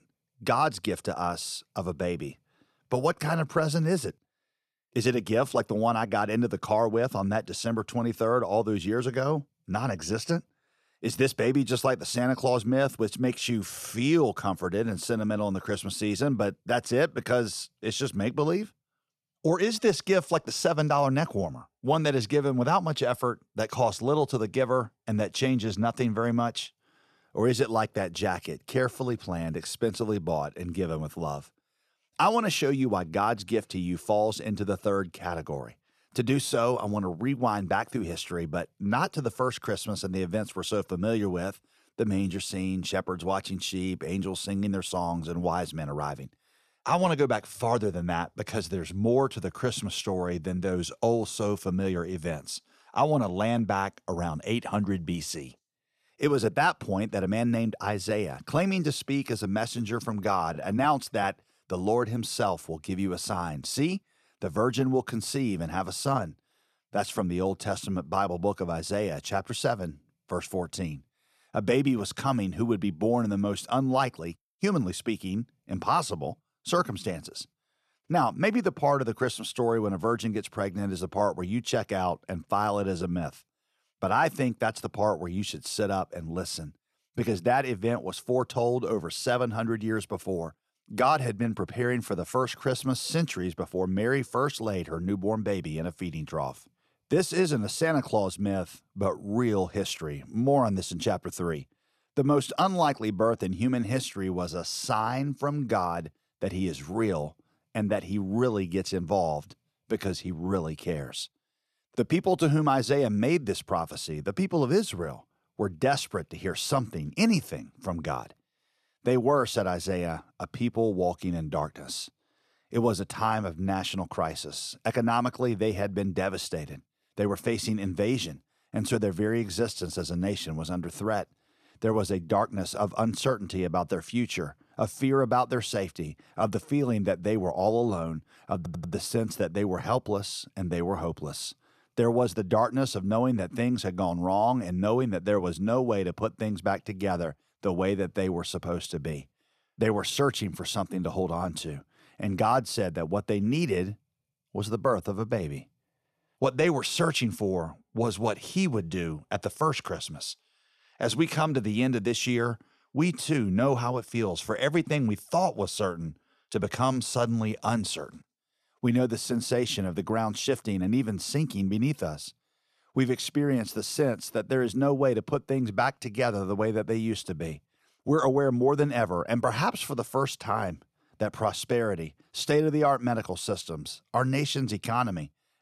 God's gift to us of a baby. But what kind of present is it? Is it a gift like the one I got into the car with on that December 23rd all those years ago? Non existent? Is this baby just like the Santa Claus myth, which makes you feel comforted and sentimental in the Christmas season, but that's it because it's just make believe? Or is this gift like the $7 neck warmer, one that is given without much effort, that costs little to the giver, and that changes nothing very much? Or is it like that jacket, carefully planned, expensively bought, and given with love? I want to show you why God's gift to you falls into the third category. To do so, I want to rewind back through history, but not to the first Christmas and the events we're so familiar with the manger scene, shepherds watching sheep, angels singing their songs, and wise men arriving. I want to go back farther than that because there's more to the Christmas story than those old so familiar events. I want to land back around 800 BC. It was at that point that a man named Isaiah, claiming to speak as a messenger from God, announced that the Lord himself will give you a sign. See, the virgin will conceive and have a son. That's from the Old Testament Bible book of Isaiah, chapter 7, verse 14. A baby was coming who would be born in the most unlikely, humanly speaking, impossible, Circumstances. Now, maybe the part of the Christmas story when a virgin gets pregnant is the part where you check out and file it as a myth. But I think that's the part where you should sit up and listen, because that event was foretold over 700 years before. God had been preparing for the first Christmas centuries before Mary first laid her newborn baby in a feeding trough. This isn't a Santa Claus myth, but real history. More on this in chapter 3. The most unlikely birth in human history was a sign from God. That he is real and that he really gets involved because he really cares. The people to whom Isaiah made this prophecy, the people of Israel, were desperate to hear something, anything from God. They were, said Isaiah, a people walking in darkness. It was a time of national crisis. Economically, they had been devastated. They were facing invasion, and so their very existence as a nation was under threat. There was a darkness of uncertainty about their future. Of fear about their safety, of the feeling that they were all alone, of the sense that they were helpless and they were hopeless. There was the darkness of knowing that things had gone wrong and knowing that there was no way to put things back together the way that they were supposed to be. They were searching for something to hold on to, and God said that what they needed was the birth of a baby. What they were searching for was what He would do at the first Christmas. As we come to the end of this year, we too know how it feels for everything we thought was certain to become suddenly uncertain. We know the sensation of the ground shifting and even sinking beneath us. We've experienced the sense that there is no way to put things back together the way that they used to be. We're aware more than ever, and perhaps for the first time, that prosperity, state of the art medical systems, our nation's economy,